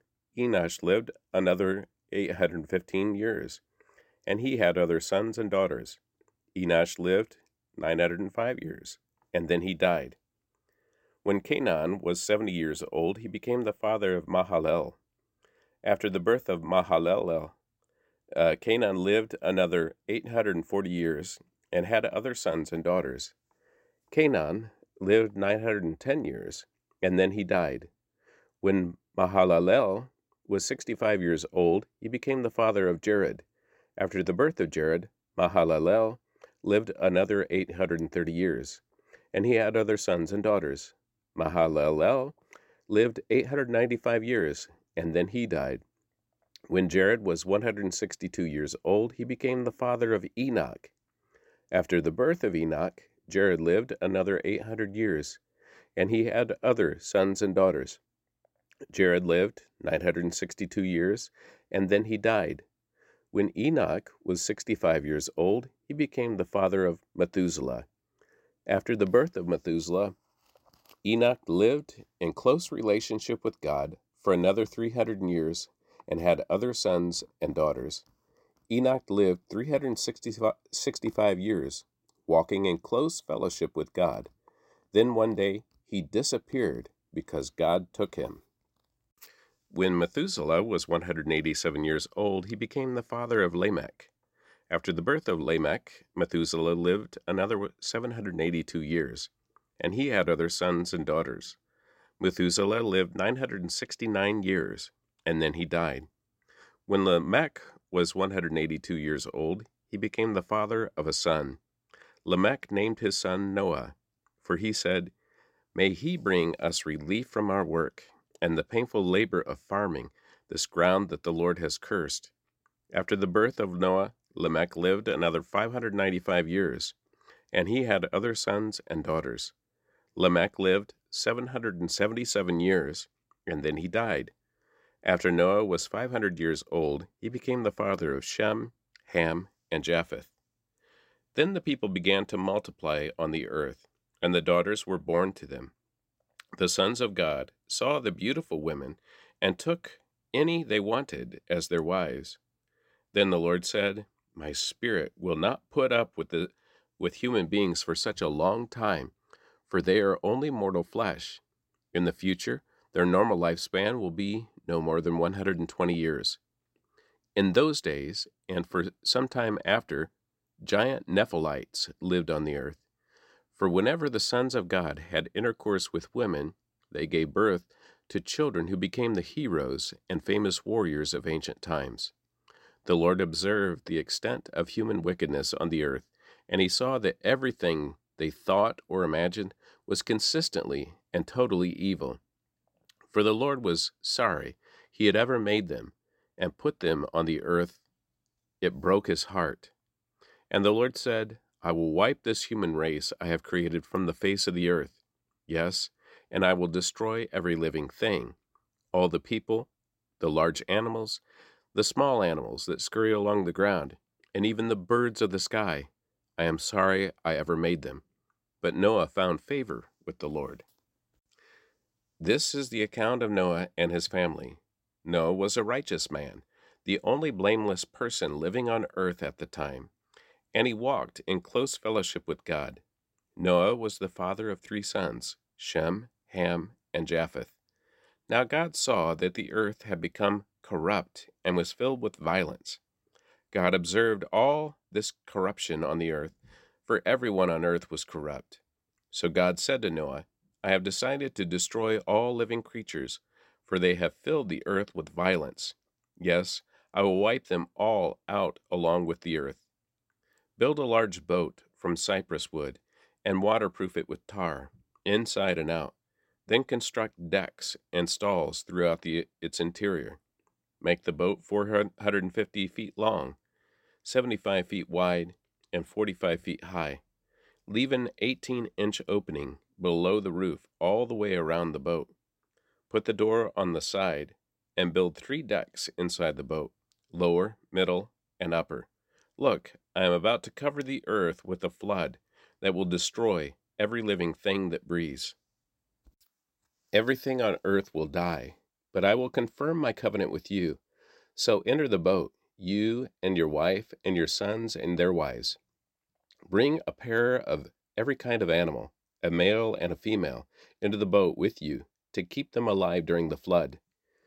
Enosh lived another 815 years, and he had other sons and daughters. Enosh lived 905 years, and then he died. When Canaan was 70 years old, he became the father of Mahalel. After the birth of Mahalalel, uh, Canaan lived another 840 years, and had other sons and daughters. Canaan lived 910 years, and then he died. When Mahalalel was 65 years old, he became the father of Jared. After the birth of Jared, Mahalalel lived another 830 years, and he had other sons and daughters. Mahalalel lived 895 years, and then he died. When Jared was 162 years old, he became the father of Enoch. After the birth of Enoch, Jared lived another 800 years, and he had other sons and daughters. Jared lived 962 years and then he died. When Enoch was 65 years old, he became the father of Methuselah. After the birth of Methuselah, Enoch lived in close relationship with God for another 300 years and had other sons and daughters. Enoch lived 365 65 years, walking in close fellowship with God. Then one day, he disappeared because God took him. When Methuselah was 187 years old, he became the father of Lamech. After the birth of Lamech, Methuselah lived another 782 years, and he had other sons and daughters. Methuselah lived 969 years, and then he died. When Lamech was 182 years old, he became the father of a son. Lamech named his son Noah, for he said, May he bring us relief from our work. And the painful labor of farming, this ground that the Lord has cursed. After the birth of Noah, Lamech lived another 595 years, and he had other sons and daughters. Lamech lived 777 years, and then he died. After Noah was 500 years old, he became the father of Shem, Ham, and Japheth. Then the people began to multiply on the earth, and the daughters were born to them. The sons of God saw the beautiful women, and took any they wanted as their wives. Then the Lord said, "My spirit will not put up with the, with human beings for such a long time, for they are only mortal flesh. In the future, their normal lifespan will be no more than one hundred and twenty years. In those days, and for some time after, giant Nephilites lived on the earth." For whenever the sons of God had intercourse with women, they gave birth to children who became the heroes and famous warriors of ancient times. The Lord observed the extent of human wickedness on the earth, and he saw that everything they thought or imagined was consistently and totally evil. For the Lord was sorry he had ever made them and put them on the earth. It broke his heart. And the Lord said, I will wipe this human race I have created from the face of the earth. Yes, and I will destroy every living thing. All the people, the large animals, the small animals that scurry along the ground, and even the birds of the sky. I am sorry I ever made them. But Noah found favor with the Lord. This is the account of Noah and his family. Noah was a righteous man, the only blameless person living on earth at the time. And he walked in close fellowship with God. Noah was the father of three sons, Shem, Ham, and Japheth. Now God saw that the earth had become corrupt and was filled with violence. God observed all this corruption on the earth, for everyone on earth was corrupt. So God said to Noah, I have decided to destroy all living creatures, for they have filled the earth with violence. Yes, I will wipe them all out along with the earth. Build a large boat from cypress wood and waterproof it with tar inside and out. Then construct decks and stalls throughout the, its interior. Make the boat 450 feet long, 75 feet wide, and 45 feet high. Leave an 18 inch opening below the roof all the way around the boat. Put the door on the side and build three decks inside the boat lower, middle, and upper. Look, I am about to cover the earth with a flood that will destroy every living thing that breathes. Everything on earth will die, but I will confirm my covenant with you. So enter the boat, you and your wife and your sons and their wives. Bring a pair of every kind of animal, a male and a female, into the boat with you to keep them alive during the flood.